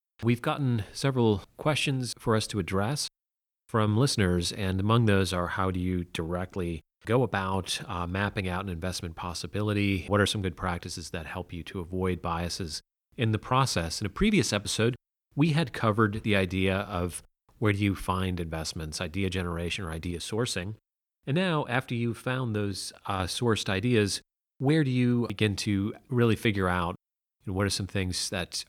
We've gotten several questions for us to address from listeners, and among those are how do you directly go about uh, mapping out an investment possibility? What are some good practices that help you to avoid biases in the process? In a previous episode, we had covered the idea of where do you find investments, idea generation, or idea sourcing. And now, after you've found those uh, sourced ideas, where do you begin to really figure out you know, what are some things that